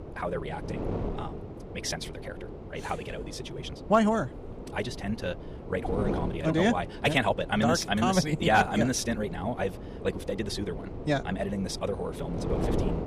how they're reacting um, makes sense for their character, right? How they get out of these situations. Why horror? I just tend to. Right, horror and comedy i oh, don't do know you? why i yeah. can't help it i'm Dark in this i'm in comedy. this yeah i'm yeah. in the stint right now i've like i did the soother one yeah i'm editing this other horror film that's about 15